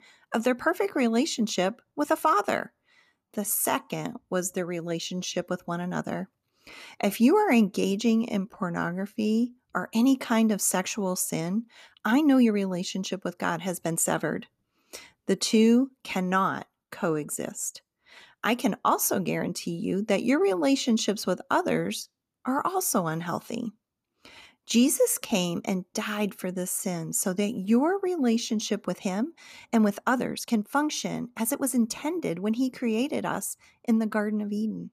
of their perfect relationship with a father. The second was their relationship with one another. If you are engaging in pornography or any kind of sexual sin, I know your relationship with God has been severed. The two cannot coexist. I can also guarantee you that your relationships with others. Are also unhealthy. Jesus came and died for this sin so that your relationship with him and with others can function as it was intended when he created us in the Garden of Eden.